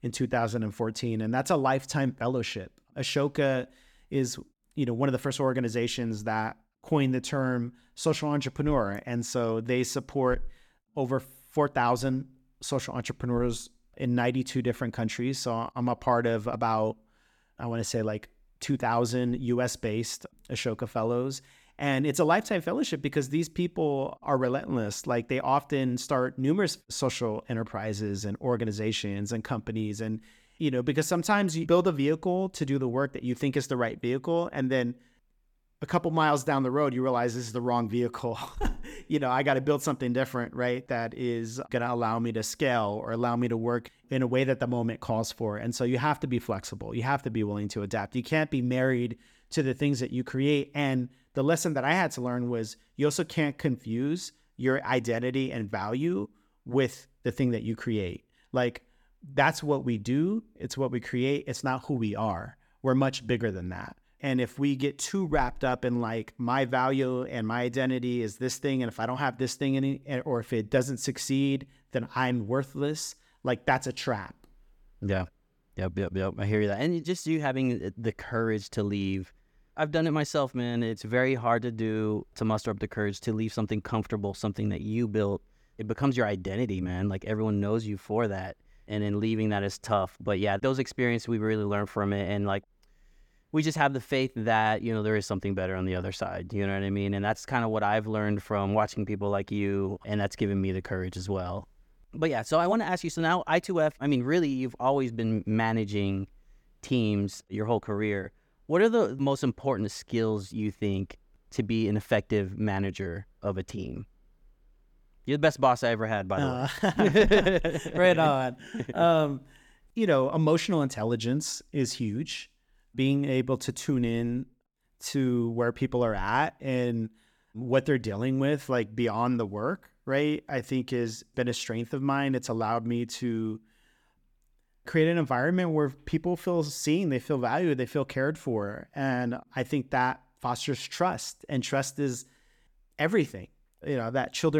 in 2014, and that's a lifetime fellowship. Ashoka is, you know, one of the first organizations that coined the term social entrepreneur, and so they support over 4,000 social entrepreneurs in 92 different countries. So I'm a part of about, I want to say, like. 2000 US based Ashoka fellows. And it's a lifetime fellowship because these people are relentless. Like they often start numerous social enterprises and organizations and companies. And, you know, because sometimes you build a vehicle to do the work that you think is the right vehicle and then a couple miles down the road, you realize this is the wrong vehicle. you know, I got to build something different, right? That is going to allow me to scale or allow me to work in a way that the moment calls for. And so you have to be flexible. You have to be willing to adapt. You can't be married to the things that you create. And the lesson that I had to learn was you also can't confuse your identity and value with the thing that you create. Like, that's what we do, it's what we create, it's not who we are. We're much bigger than that. And if we get too wrapped up in like my value and my identity is this thing. And if I don't have this thing in it, or if it doesn't succeed, then I'm worthless. Like that's a trap. Yeah. Yeah. yeah, yeah. I hear you. that. And just you having the courage to leave. I've done it myself, man. It's very hard to do, to muster up the courage to leave something comfortable, something that you built. It becomes your identity, man. Like everyone knows you for that. And then leaving that is tough. But yeah, those experiences, we really learned from it. And like we just have the faith that you know there is something better on the other side you know what i mean and that's kind of what i've learned from watching people like you and that's given me the courage as well but yeah so i want to ask you so now i2f i mean really you've always been managing teams your whole career what are the most important skills you think to be an effective manager of a team you're the best boss i ever had by the uh, way right on um, you know emotional intelligence is huge being able to tune in to where people are at and what they're dealing with like beyond the work right i think has been a strength of mine it's allowed me to create an environment where people feel seen they feel valued they feel cared for and i think that fosters trust and trust is everything you know that